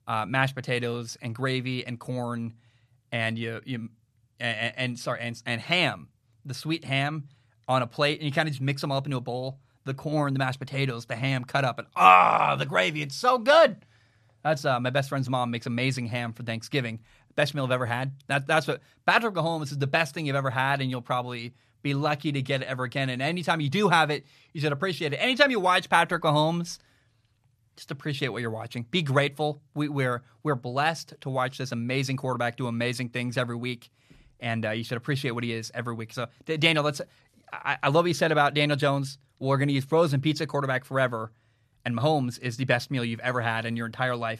uh, mashed potatoes and gravy and corn and you, you and, and sorry and, and ham, the sweet ham. On a plate, and you kind of just mix them up into a bowl. The corn, the mashed potatoes, the ham, cut up, and ah, oh, the gravy—it's so good. That's uh, my best friend's mom makes amazing ham for Thanksgiving. Best meal I've ever had. That—that's what Patrick Mahomes is—the best thing you've ever had, and you'll probably be lucky to get it ever again. And anytime you do have it, you should appreciate it. Anytime you watch Patrick Mahomes, just appreciate what you're watching. Be grateful. We, we're we're blessed to watch this amazing quarterback do amazing things every week, and uh, you should appreciate what he is every week. So, Daniel, let's. I love what he said about Daniel Jones. We're going to use frozen pizza quarterback forever. And Mahomes is the best meal you've ever had in your entire